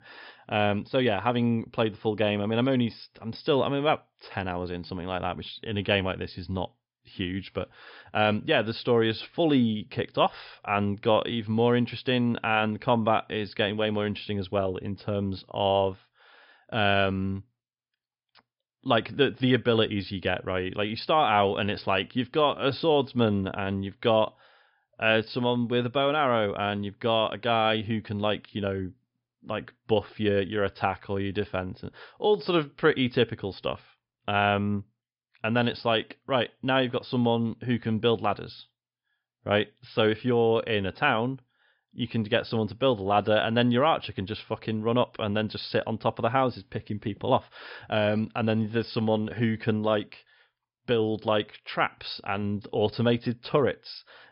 um so yeah having played the full game i mean i'm only i'm still i'm mean, about 10 hours in something like that which in a game like this is not huge but um yeah the story is fully kicked off and got even more interesting and combat is getting way more interesting as well in terms of um like the the abilities you get right like you start out and it's like you've got a swordsman and you've got uh, someone with a bow and arrow and you've got a guy who can like you know like buff your, your attack or your defense and all sort of pretty typical stuff um and then it's like right now you've got someone who can build ladders right so if you're in a town you can get someone to build a ladder and then your archer can just fucking run up and then just sit on top of the houses picking people off um and then there's someone who can like build like traps and automated turrets